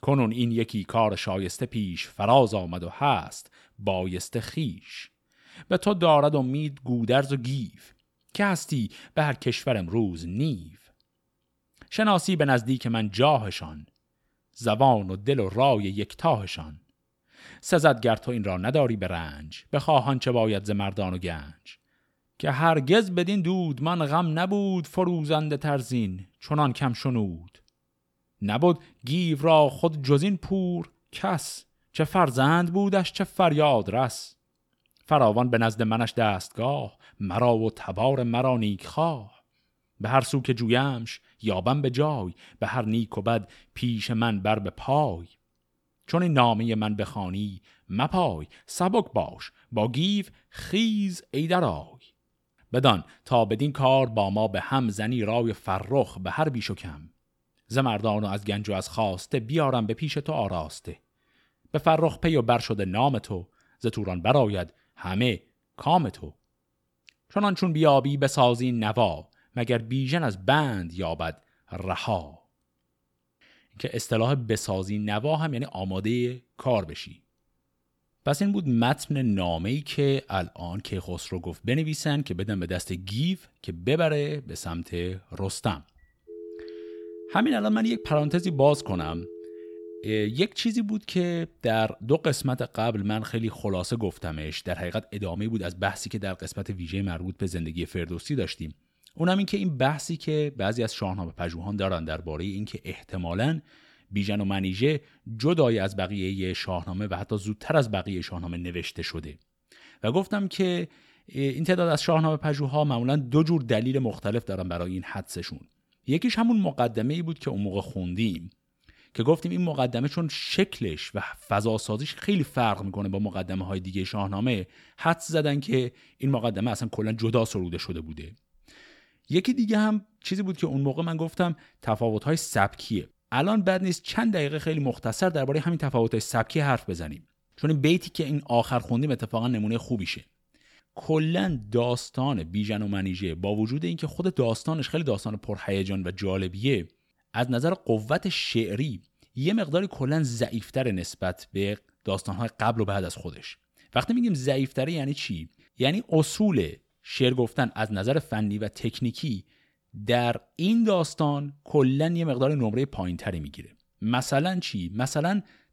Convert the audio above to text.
کنون این یکی کار شایسته پیش فراز آمد و هست بایسته خیش به تو دارد امید گودرز و گیف که هستی به هر کشور امروز نیف شناسی به نزدیک من جاهشان زبان و دل و رای یکتاهشان تاهشان سزدگر تو این را نداری به رنج به چه باید ز مردان و گنج که هرگز بدین دود من غم نبود فروزنده ترزین چنان کم شنود نبود گیو را خود جزین پور کس چه فرزند بودش چه فریاد رس فراوان به نزد منش دستگاه مرا و تبار مرا نیک خواه به هر سو که جویمش یابم به جای به هر نیک و بد پیش من بر به پای چون این نامه من خانی مپای سبک باش با گیو خیز ایدرای بدان تا بدین کار با ما به هم زنی رای فرخ به هر بیش و کم ز مردان و از گنج و از خواسته بیارم به پیش تو آراسته به فرخ پی و بر شده نام تو ز توران براید همه کام تو چنان چون بیابی به نوا مگر بیژن از بند یابد رها که اصطلاح بسازی نوا هم یعنی آماده کار بشی پس این بود متن نامه ای که الان که خسرو گفت بنویسن که بدن به دست گیف که ببره به سمت رستم همین الان من یک پرانتزی باز کنم یک چیزی بود که در دو قسمت قبل من خیلی خلاصه گفتمش در حقیقت ادامه بود از بحثی که در قسمت ویژه مربوط به زندگی فردوسی داشتیم اونم اینکه این بحثی که بعضی از شاهنامه پژوهان دارن درباره این که احتمالا بیژن و منیژه جدای از بقیه شاهنامه و حتی زودتر از بقیه شاهنامه نوشته شده و گفتم که این تعداد از شاهنامه پژوها معمولا دو جور دلیل مختلف دارن برای این حدسشون یکیش همون مقدمه ای بود که اون موقع خوندیم که گفتیم این مقدمه چون شکلش و فضا سازیش خیلی فرق میکنه با مقدمه های دیگه شاهنامه حد زدن که این مقدمه اصلا کلا جدا سروده شده بوده یکی دیگه هم چیزی بود که اون موقع من گفتم تفاوت های سبکیه الان بعد نیست چند دقیقه خیلی مختصر درباره همین تفاوت های سبکی حرف بزنیم چون این بیتی که این آخر خوندیم اتفاقا نمونه خوبیشه کلا داستان بیژن و منیژه با وجود اینکه خود داستانش خیلی داستان پرهیجان و جالبیه از نظر قوت شعری یه مقداری کلا ضعیفتر نسبت به داستانهای قبل و بعد از خودش وقتی میگیم ضعیفتره یعنی چی یعنی اصول شعر گفتن از نظر فنی و تکنیکی در این داستان کلا یه مقدار نمره پایینتری میگیره مثلا چی مثلا